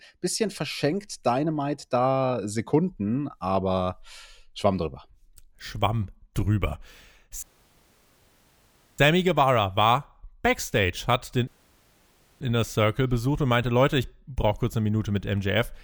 bisschen verschenkt Dynamite da Sekunden, aber schwamm drüber. Schwamm drüber. Sammy Guevara war backstage, hat den Inner Circle besucht und meinte: Leute, ich brauche kurz eine Minute mit MJF.